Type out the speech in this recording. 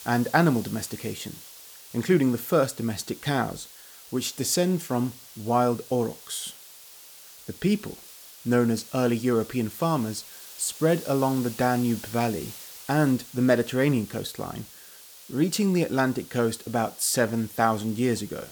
and animal domestication, including the first domestic cows, which descend from wild aurochs. The people, known as early European farmers, spread along the Danube Valley and the Mediterranean coastline, reaching the Atlantic coast about 7,000 years ago.